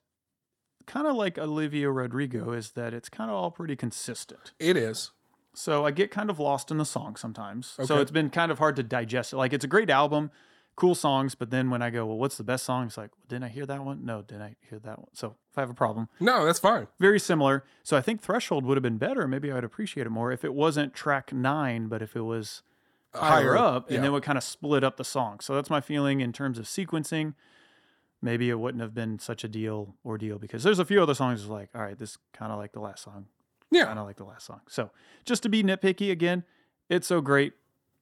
kind of like olivia rodrigo is that it's kind of all pretty consistent it is so i get kind of lost in the song sometimes okay. so it's been kind of hard to digest it like it's a great album cool songs but then when i go well what's the best song it's like didn't i hear that one no didn't i hear that one so if i have a problem no that's fine very similar so i think threshold would have been better maybe i'd appreciate it more if it wasn't track nine but if it was higher, higher up yeah. and then would kind of split up the song so that's my feeling in terms of sequencing Maybe it wouldn't have been such a deal or deal because there's a few other songs like all right this is kind of like the last song, yeah, kind of like the last song. So just to be nitpicky again, it's so great.